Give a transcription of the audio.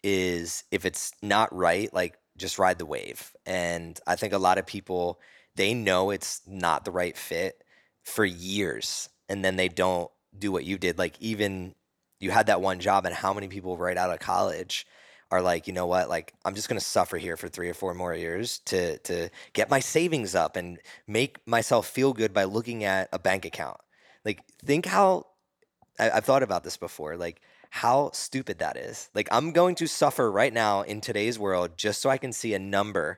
Is if it's not right, like just ride the wave and i think a lot of people they know it's not the right fit for years and then they don't do what you did like even you had that one job and how many people right out of college are like you know what like i'm just going to suffer here for three or four more years to to get my savings up and make myself feel good by looking at a bank account like think how I, i've thought about this before like how stupid that is. Like, I'm going to suffer right now in today's world just so I can see a number